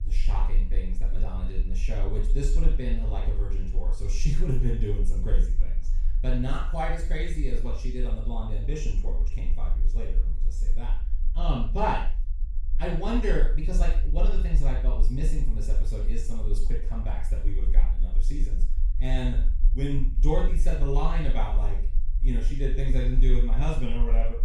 the shocking things that Madonna did in the show, which this would have been her, like a virgin tour. So she would have been doing some crazy things, but not quite as crazy as what she did on the Blonde Ambition tour, which came five years later. Let me just say that. Um, but I wonder, because like one of the things that I felt was missing from this episode is some of those quick comebacks that we would have gotten in other seasons. And when Dorothy said the line about like, you know, she did things I didn't do with my husband or whatever,